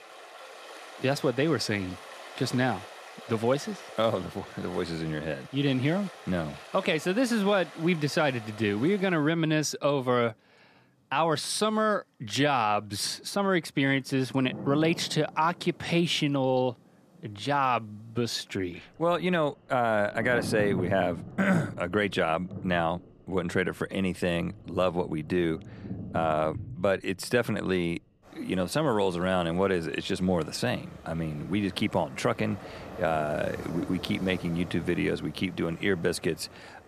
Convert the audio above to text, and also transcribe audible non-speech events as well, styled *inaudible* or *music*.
That's what they were saying just now. The voices? Oh, the, vo- the voices in your head. You didn't hear them? No. Okay, so this is what we've decided to do. We are going to reminisce over our summer jobs, summer experiences when it relates to occupational jobistry. Well, you know, uh, I got to say we have *clears throat* a great job now. Wouldn't trade it for anything. Love what we do. Uh, but it's definitely... You know, summer rolls around, and what is it? It's just more of the same. I mean, we just keep on trucking. Uh, we, we keep making YouTube videos. We keep doing ear biscuits.